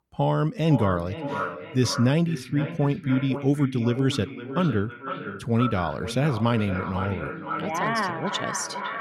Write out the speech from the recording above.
parm, and garlic. This ninety-three point beauty over delivers at under twenty dollars. That has my name written all over it. Yeah. That sounds delicious.